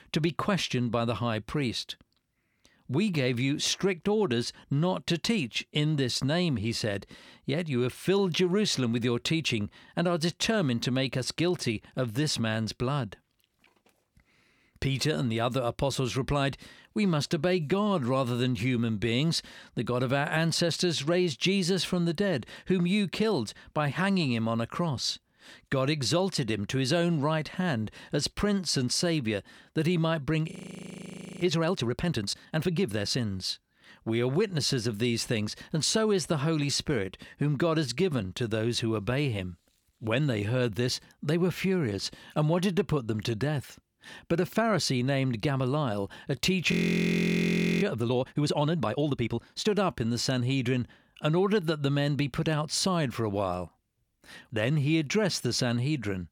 to be questioned by the high priest. We gave you strict orders not to teach in this name, he said. Yet you have filled Jerusalem with your teaching and are determined to make us guilty of this man's blood. Peter and the other apostles replied, We must obey God rather than human beings. The God of our ancestors raised Jesus from the dead, whom you killed by hanging him on a cross. God exalted him to his own right hand as prince and savior, that he might bring Israel to repentance and forgive their sins. We are witnesses of these things, and so is the Holy Spirit, whom God has given to those who obey him. When they heard this, they were furious and wanted to put them to death. But a Pharisee named Gamaliel, a teacher of the law who was honored by all the people, stood up in the Sanhedrin and ordered that the men be put outside for a while then he addressed the sanhedrin